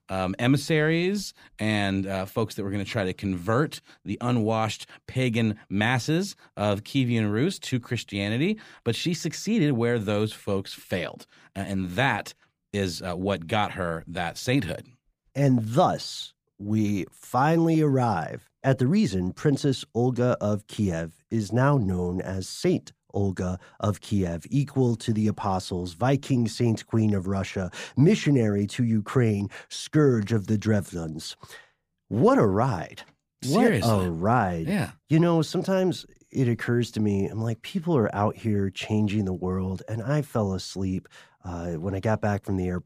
um, emissaries and uh, folks that were going to try to convert the unwashed pagan masses of Kievan Rus to Christianity. But she succeeded where those folks failed, and that is uh, what got her that sainthood. And thus we finally arrive at the reason Princess Olga of Kiev is now known as Saint. Olga of Kiev, equal to the apostles, Viking saint, queen of Russia, missionary to Ukraine, scourge of the Drevluns. What a ride! Seriously. What a ride! Yeah, you know, sometimes it occurs to me. I'm like, people are out here changing the world, and I fell asleep. Uh, when I got back from the